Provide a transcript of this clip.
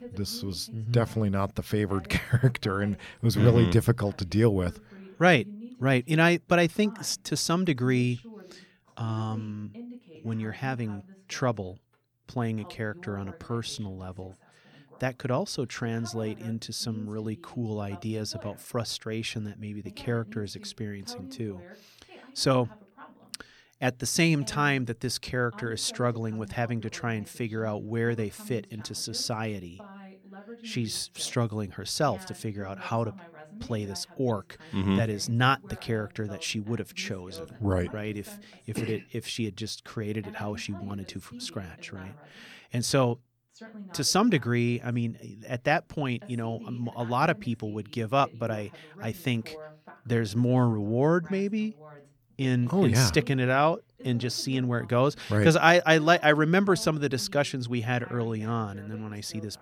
this was mm-hmm. definitely not the favored character, and it was really mm-hmm. difficult to deal with. Right, right. And I, but I think s- to some degree, um, when you're having trouble playing a character on a personal level. That could also translate into some really cool ideas about frustration that maybe the character is experiencing too. So, at the same time that this character is struggling with having to try and figure out where they fit into society, she's struggling herself to figure out how to play this orc mm-hmm. that is not the character that she would have chosen. Right. Right. If if it had, if she had just created it how she wanted to from scratch. Right. And so. To some degree, I mean, at that point, you know, a lot of people would give up, but I I think there's more reward maybe in, oh, in yeah. sticking it out and just seeing where it goes. Because right. I, I, I remember some of the discussions we had early on, and then when I see this